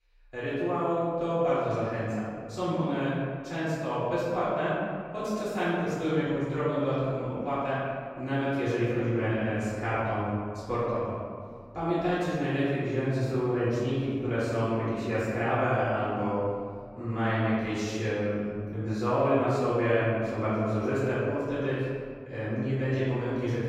rytuału, to bardzo zachęcam. Są one często bezpłatne, choć czasami kosztują jakąś drobną dodatkową opłatę, nawet jeżeli wchodzimy z kartą sportową. Pamiętajcie, że najlepiej wziąć ze sobą ręczniki, które są jakieś jaskrawe albo mają jakieś wzory na sobie, są bardzo wzorzyste, bo wtedy. Nie będzie pomyłki, że